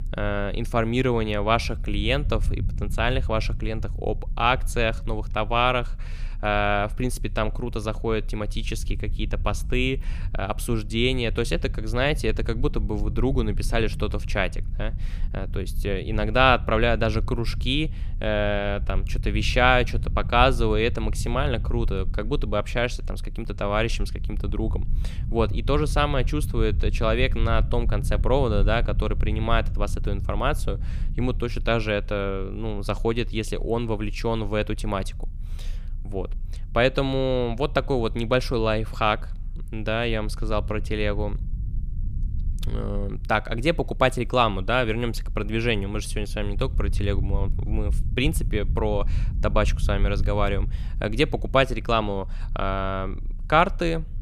информирование ваших клиентов и потенциальных ваших клиентов об акциях, новых товарах. В принципе, там круто заходят тематические какие-то посты, обсуждения. То есть это, как знаете, это как будто бы вы другу написали что-то в чатик. Да? То есть иногда отправляют даже кружки, там что-то вещают, что-то показывают. И это максимально круто, как будто бы общаешься там, с каким-то товарищем, с каким-то другом. вот И то же самое чувствует человек на том конце провода, да, который принимает от вас эту информацию. Ему точно так же это ну, заходит, если он вовлечен в эту тематику. Вот. Поэтому вот такой вот небольшой лайфхак. Да, я вам сказал про телегу. Так, а где покупать рекламу, да, вернемся к продвижению. Мы же сегодня с вами не только про телегу, мы, мы в принципе, про табачку с вами разговариваем. А где покупать рекламу? Карты,